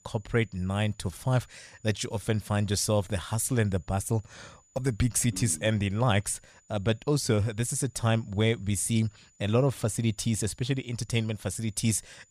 corporate nine to five that you often find yourself the hustle and the bustle of the big cities and the likes uh, but also this is a time where we see a lot of facilities especially entertainment facilities